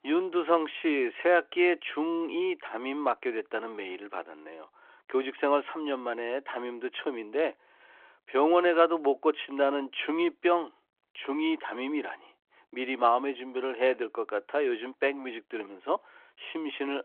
윤두성씨, 새학기에 중2 담임 맡겨댔다는 메일을 받았네요. 교직생활 3년 만에 담임도 처음인데 병원에 가도 못 고친다는 중2병, 중2 담임이라니. 미리 마음의 준비를 해야 될것 같아 요즘 백뮤직 들으면서 심신을